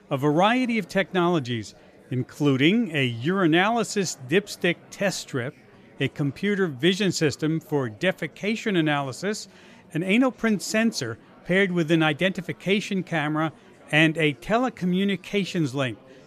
a variety of technologies including a urinalysis dipstick test strip a computer vision system for defecation analysis an anal print sensor paired with an identification camera and a telecommunications link